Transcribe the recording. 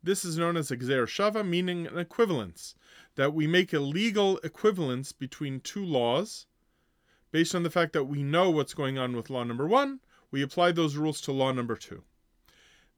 This is known as a Shava, meaning an equivalence. That we make a legal equivalence between two laws based on the fact that we know what's going on with law number one. We apply those rules to law number two.